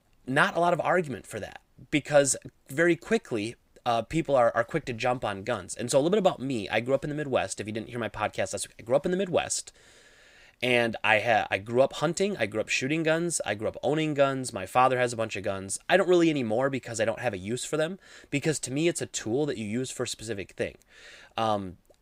not a lot of argument for that because very quickly uh, people are, are quick to jump on guns and so a little bit about me i grew up in the midwest if you didn't hear my podcast i grew up in the midwest and I, ha- I grew up hunting. I grew up shooting guns. I grew up owning guns. My father has a bunch of guns. I don't really anymore because I don't have a use for them, because to me, it's a tool that you use for a specific thing. Um,